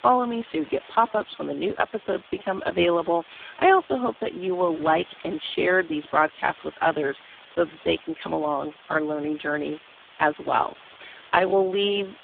me so you get pop ups when the new episodes become available. I also hope that you will like and share these broadcasts with others so that they can come along our learning journey as well. I will leave